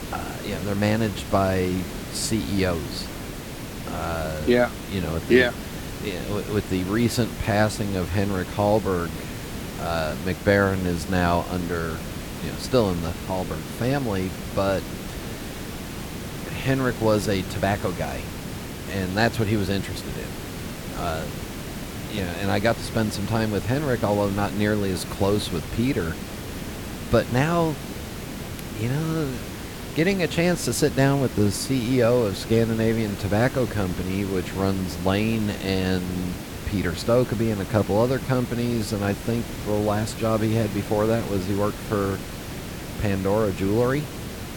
Yeah, uh, you know, they're managed by CEOs. Uh, yeah. You know, with the, yeah, you know with the recent passing of Henrik Halberg, uh, McBaron is now under you know still in the Hallberg family, but Henrik was a tobacco guy, and that's what he was interested in. Uh, you know, and I got to spend some time with Henrik, although not nearly as close with Peter. But now, you know. Getting a chance to sit down with the CEO of Scandinavian Tobacco Company, which runs Lane and Peter Stokkeby and a couple other companies, and I think the last job he had before that was he worked for Pandora Jewelry.